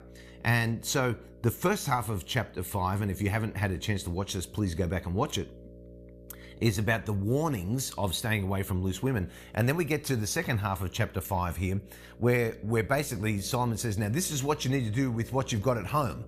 and so the first half of chapter five and if you haven't had a chance to watch this please go back and watch it is about the warnings of staying away from loose women. And then we get to the second half of chapter five here, where, where basically Solomon says, now this is what you need to do with what you've got at home.